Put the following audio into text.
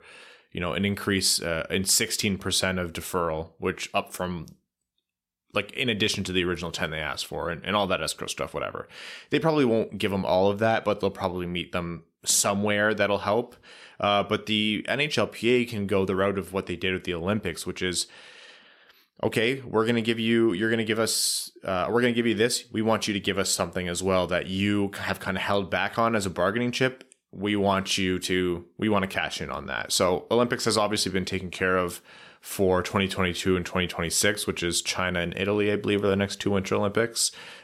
you know an increase uh, in 16% of deferral which up from like in addition to the original 10 they asked for and, and all that escrow stuff, whatever. They probably won't give them all of that, but they'll probably meet them somewhere that'll help. Uh, but the NHLPA can go the route of what they did with the Olympics, which is, okay, we're going to give you, you're going to give us, uh, we're going to give you this. We want you to give us something as well that you have kind of held back on as a bargaining chip. We want you to, we want to cash in on that. So Olympics has obviously been taken care of. For 2022 and 2026, which is China and Italy, I believe, are the next two Winter Olympics.